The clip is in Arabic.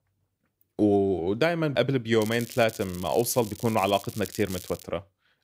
ودائما قبل بيومين ثلاثة ما أوصل بيكونوا علاقتنا كتير متوترة